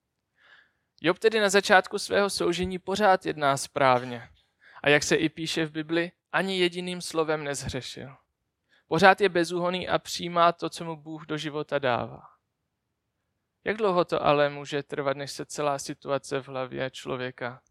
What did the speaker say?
Job tedy na začátku svého soužení pořád jedná správně a, jak se i píše v Bibli, ani jediným slovem nezhřešil. Pořád je bezúhoný a přijímá to, co mu Bůh do života dává. Jak dlouho to ale může trvat, než se celá situace v hlavě člověka